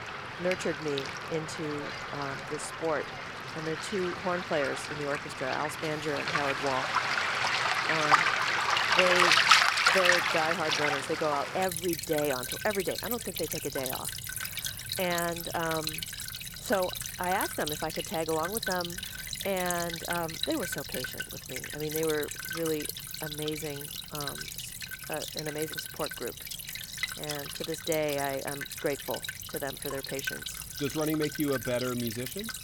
nurtured me into, um, this sport. And they're two horn players in the orchestra, Al Spanger and Howard Wall. Um, they... They're die-hard runners. They go out every day on tour. Every day, I don't think they take a day off. And um, so I asked them if I could tag along with them, and um, they were so patient with me. I mean, they were really amazing—an um, uh, amazing support group. And to this day, I, I'm grateful to them for their patience. Does running make you a better musician?